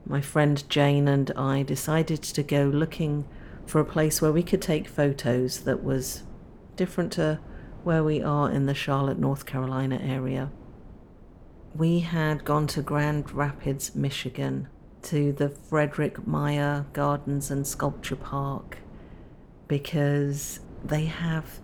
My friend Jane and I decided to go looking for a place where we could take photos that was different to. Where we are in the Charlotte, North Carolina area, we had gone to Grand Rapids, Michigan to the Frederick Meyer Gardens and Sculpture Park because they have